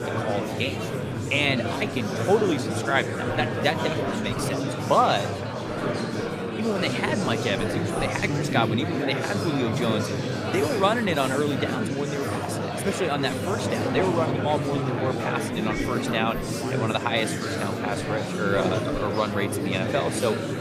to call the game. And I can totally subscribe to that. That that definitely makes sense. But even when they had Mike Evans, even when they had Chris Godwin, even when they had Julio Jones. They were running it on early downs more than they were passing it, especially on that first down. They were running the ball more than they were passing it on first down. They had one of the highest first down pass rush or, uh, or run rates in the NFL. So,